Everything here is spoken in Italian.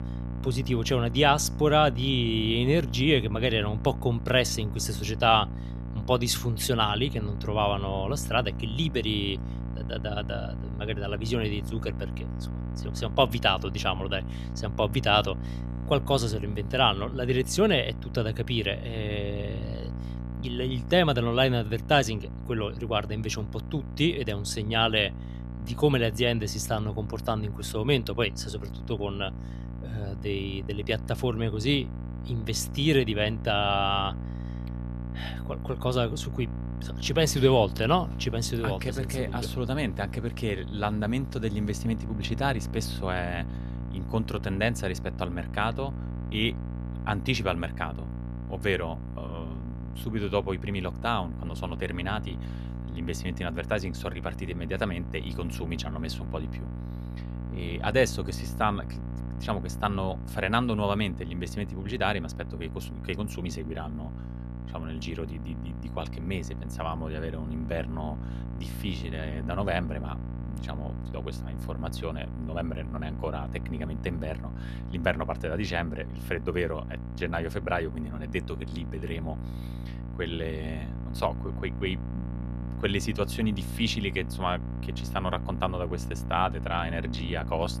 positivo, c'è cioè una diaspora di energie che magari erano un po' compresse in queste società un po' disfunzionali, che non trovavano la strada e che liberi da, da, da, da, da, magari dalla visione di Zuckerberg, che, insomma si è un po' avvitato, diciamolo dai, si è un po' avvitato Qualcosa se lo inventeranno. La direzione è tutta da capire. Eh, il, il tema dell'online advertising, quello riguarda invece un po' tutti, ed è un segnale di come le aziende si stanno comportando in questo momento. Poi, soprattutto con eh, dei, delle piattaforme così, investire diventa qualcosa su cui so, ci pensi due volte, no? Ci pensi due anche volte. Anche perché, assolutamente, anche perché l'andamento degli investimenti pubblicitari spesso è in controtendenza rispetto al mercato e anticipa il mercato, ovvero uh, subito dopo i primi lockdown, quando sono terminati gli investimenti in advertising, sono ripartiti immediatamente, i consumi ci hanno messo un po' di più. E adesso che, si stanno, che, diciamo che stanno frenando nuovamente gli investimenti pubblicitari, mi aspetto che i consumi, che i consumi seguiranno diciamo, nel giro di, di, di, di qualche mese, pensavamo di avere un inverno difficile da novembre, ma... Diciamo, ti do questa informazione. In novembre non è ancora tecnicamente inverno. L'inverno parte da dicembre, il freddo vero è gennaio-febbraio, quindi non è detto che lì vedremo quelle, non so, que- que- que- quelle situazioni difficili che, insomma, che ci stanno raccontando da quest'estate, tra energia,